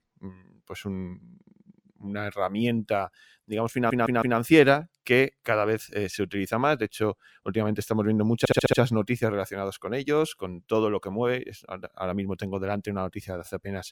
pues un una herramienta, digamos, financiera que cada vez eh, se utiliza más. De hecho, últimamente estamos viendo muchas noticias relacionadas con ellos, con todo lo que mueve. Ahora mismo tengo delante una noticia de hace apenas